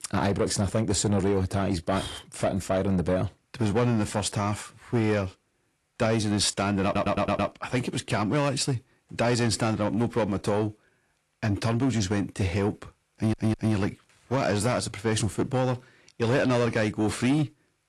at Ibrox and I think the sooner attack he's back fit and firing, the better. There was one in the first half where Dyson is standing up. I think it was Cantwell, actually in standing up, no problem at all. And Turnbull just went to help. And you're like, what is that as a professional footballer? You let another guy go free,